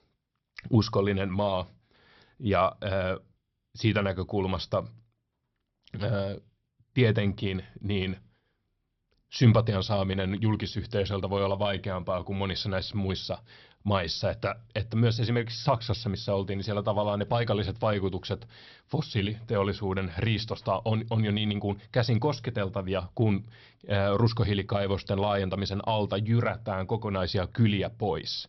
uskollinen maa ja siitä näkökulmasta tietenkin niin sympatian saaminen julkisyhteisöltä voi olla vaikeampaa kuin monissa näissä muissa Maissa. Että, että Myös esimerkiksi Saksassa, missä oltiin, niin siellä tavallaan ne paikalliset vaikutukset fossiiliteollisuuden riistosta on, on jo niin, niin kuin käsin kosketeltavia, kun ruskohiilikaivosten laajentamisen alta jyrätään kokonaisia kyliä pois.